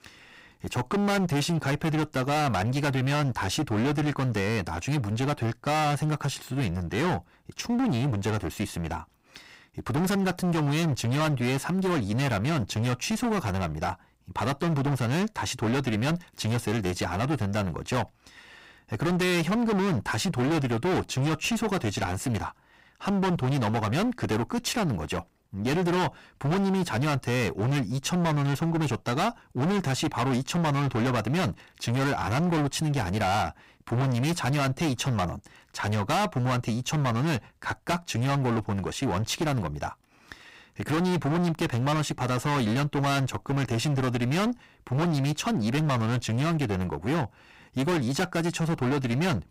적금만 대신 가입해드렸다가 만기가 되면 다시 돌려드릴 건데 나중에 문제가 될까 생각하실 수도 있는데요. 충분히 문제가 될수 있습니다. 부동산 같은 경우엔 증여한 뒤에 3개월 이내라면 증여 취소가 가능합니다. 받았던 부동산을 다시 돌려드리면 증여세를 내지 않아도 된다는 거죠. 그런데 현금은 다시 돌려드려도 증여 취소가 되질 않습니다. 한번 돈이 넘어가면 그대로 끝이라는 거죠. 예를 들어, 부모님이 자녀한테 오늘 2천만 원을 송금해 줬다가 오늘 다시 바로 2천만 원을 돌려받으면 증여를 안한 걸로 치는 게 아니라 부모님이 자녀한테 2천만 원, 자녀가 부모한테 2천만 원을 각각 증여한 걸로 보는 것이 원칙이라는 겁니다. 그러니 부모님께 100만 원씩 받아서 1년 동안 적금을 대신 들어드리면 부모님이 1200만 원을 증여한 게 되는 거고요. 이걸 이자까지 쳐서 돌려드리면